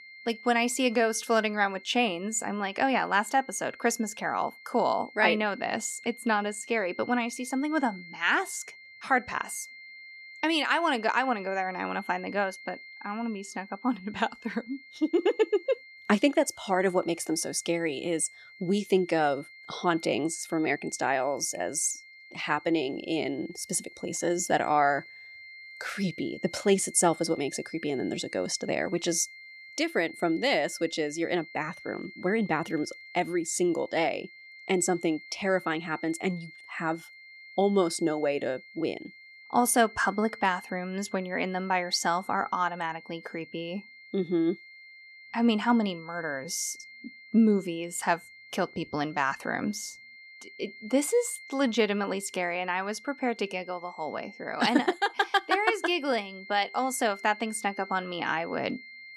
like when i see a ghost floating around with chains i'm like oh yeah last episode christmas carol cool right. i know this it's not as scary but when i see something with a mask hard pass i mean i want to go i want to go there and i want to find the ghost but i don't want to be snuck up on in a bathroom i think that's part of what makes them so scary is we think of hauntings for american styles as happening in specific places that are creepy the place itself is what makes it creepy and then there's a ghost there which is Different from this, which is you're in a bathroom. We're in bathrooms every single day, and something terrifying happens, and you have almost no way to win. Also, public bathrooms when you're in them by yourself are automatically creepy. Mm-hmm. I mean, how many murders movies have killed people in bathrooms? D- it, this is legitimately scary, and I was prepared to giggle the whole way through. And there is giggling, but also if that thing snuck up on me, I would.